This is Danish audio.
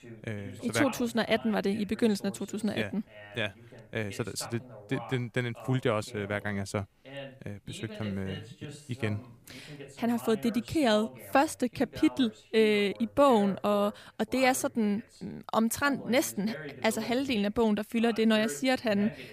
I så hver... 2018 var det i begyndelsen af 2018. Ja. Yeah. Yeah. Uh, så so, so det, det, den, den fulgte jeg også, uh, hver gang jeg så, uh, besøgte ham uh, igen. Han har fået dedikeret første kapitel øh, i bogen, og, og det er sådan øh, omtrent næsten altså halvdelen af bogen, der fylder det. Når jeg siger, at han,